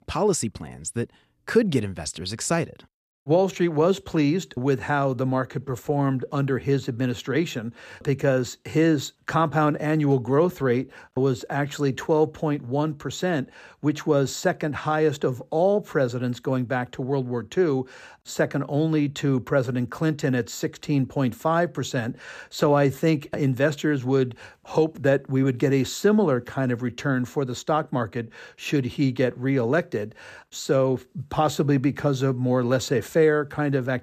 policy plans that could get investors excited. Wall Street was pleased with how the market performed under his administration because his compound annual growth rate was actually 12.1 percent, which was second highest of all presidents going back to World War II, second only to President Clinton at 16.5 percent. So I think investors would hope that we would get a similar kind of return for the stock market should he get reelected. So possibly because of more less effect kind of